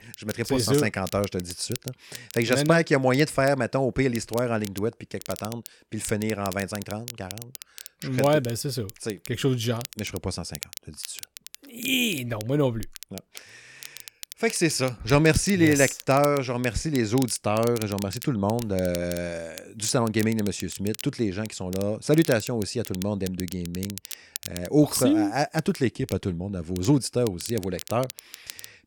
Je ne mettrai pas sûr. 150 heures, je te le dis tout de suite. Hein. Fait que j'espère même. qu'il y a moyen de faire, mettons, au pire, l'histoire en ligne d'ouest et quelques patentes, puis le finir en 25, 30, 40. Ferais... Oui, ben c'est ça. T'sais. Quelque chose du genre. Mais je ne ferai pas 150, je te le dis tout de suite. Et non, moi non plus. Non. Fait que c'est ça. Je remercie les yes. lecteurs, je remercie les auditeurs, je remercie tout le monde euh, du Salon de Gaming de M. Smith, toutes les gens qui sont là. Salutations aussi à tout le monde, M2 Gaming, euh, au, Merci. Euh, à, à toute l'équipe, à tout le monde, à vos auditeurs aussi, à vos lecteurs.